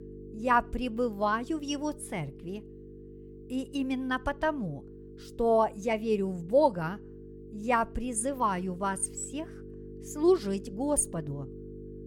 я пребываю в Его церкви. И именно потому, что я верю в Бога, я призываю вас всех служить Господу.